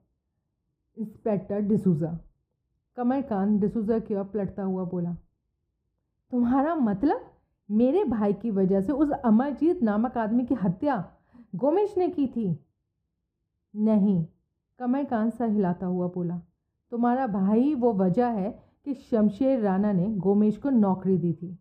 inspector D'Souza कमल कान डिसूजा की ओर पलटता हुआ बोला तुम्हारा मतलब मेरे भाई की वजह से उस अमरजीत नामक आदमी की हत्या गोमेश ने की थी नहीं कमर कान सा हिलाता हुआ बोला तुम्हारा भाई वो वजह है कि शमशेर राणा ने गोमेश को नौकरी दी थी